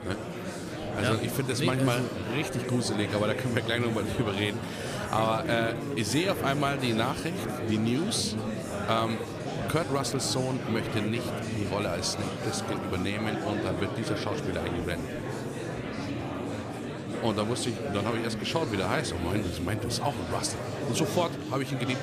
ne also ja, ich finde das nicht, manchmal also, richtig gruselig, aber da können wir gleich noch mal drüber reden. Aber äh, ich sehe auf einmal die Nachricht, die News: ähm, Kurt Russell's Sohn möchte nicht die Rolle als Snake Plissken übernehmen und dann wird dieser Schauspieler eingeblendet. Und da wusste ich, dann habe ich erst geschaut, wie der heißt. Oh mein, mein das ist auch ein Russell. Und sofort habe ich ihn